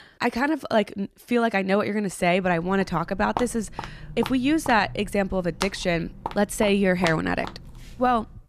i kind of like feel like i know what you're going to say but i want to talk about this is if we use that example of addiction let's say you're a heroin addict well